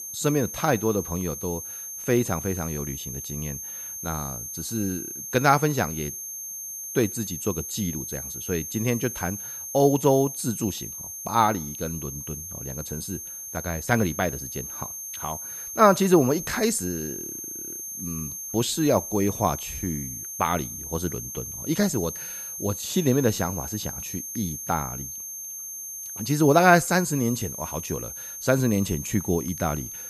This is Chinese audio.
身边有太多的朋友都非常非常有旅行的经验，那只是跟大家分享，也对自己做个记录这样子。所以今天就谈欧洲自助行哈，巴黎跟伦敦哦两个城市，大概三个礼拜的时间哈。好好，那其实我们一开始，嗯，不是要规划去巴黎或是伦敦哦。一开始我，我心里面的想法是想要去意大利。其实我大概三十年前，哇，好久了，三十年前去过意大利